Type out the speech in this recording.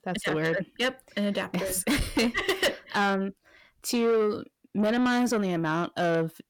That's adapter. the word. Yep, and adapters. Yes. um, to minimize on the amount of